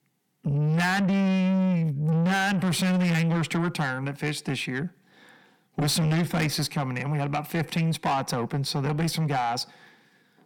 99% of the anglers to return that fished this year with some new faces coming in we had about 15 spots open so there'll be some guys